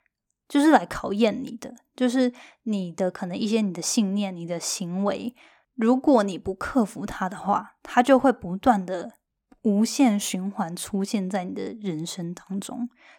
就是来考验你的，就是你的可能一些你的信念、你的行为，如果你不克服它的话，它就会不断的。无限循环出现在你的人生当中